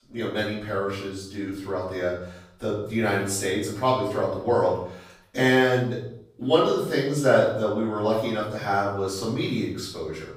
you know many parishes do throughout the, uh, the the United States and probably throughout the world. And one of the things that that we were lucky enough to have was some media exposure,